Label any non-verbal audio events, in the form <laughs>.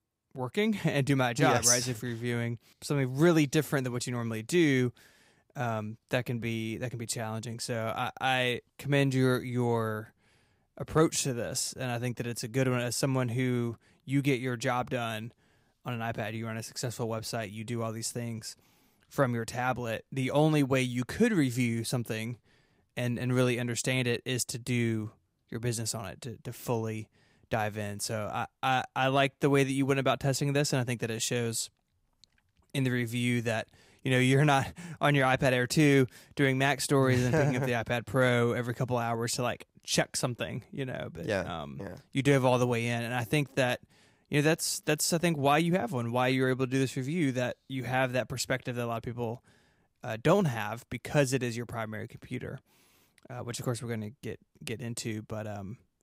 working and do my job yes. right so if you're reviewing something really different than what you normally do um, that can be that can be challenging so i i commend your your approach to this and I think that it's a good one as someone who you get your job done on an iPad, you run a successful website, you do all these things from your tablet. The only way you could review something and, and really understand it is to do your business on it to, to fully dive in. So I, I I like the way that you went about testing this and I think that it shows in the review that, you know, you're not on your iPad Air Two doing Mac stories and picking up <laughs> the iPad Pro every couple hours to like check something you know but yeah, um, yeah. you do have all the way in and i think that you know that's that's i think why you have one why you're able to do this review that you have that perspective that a lot of people uh, don't have because it is your primary computer uh, which of course we're going to get get into but um,